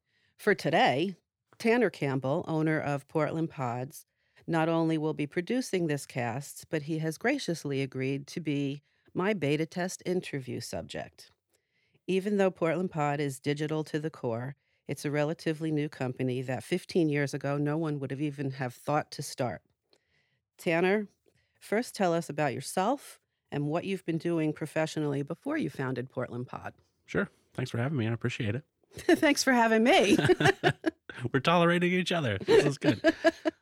For today, Tanner Campbell, owner of Portland Pods, not only will be producing this cast, but he has graciously agreed to be my beta test interview subject. Even though Portland Pod is digital to the core, it's a relatively new company that fifteen years ago no one would have even have thought to start. Tanner, first tell us about yourself and what you've been doing professionally before you founded Portland Pod. Sure. thanks for having me. I appreciate it. Thanks for having me. We're tolerating each other. This is good.